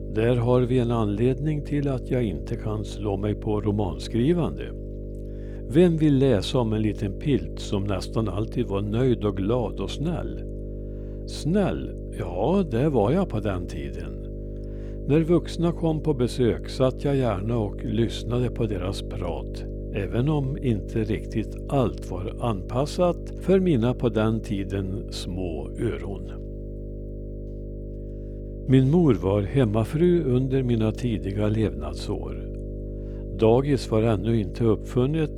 Där har vi en anledning till att jag inte kan slå mig på romanskrivande. Vem vill läsa om en liten pilt som nästan alltid var nöjd och glad? och Snäll? snäll ja, det var jag på den tiden. När vuxna kom på besök satt jag gärna och lyssnade på deras prat, även om inte riktigt allt var anpassat för mina på den tiden små öron. Min mor var hemmafru under mina tidiga levnadsår. Dagis var ännu inte uppfunnet,